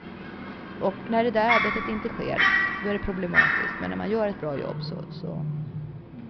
Och när det där arbetet inte sker, då är det problematiskt, men när man gör ett bra jobb så, så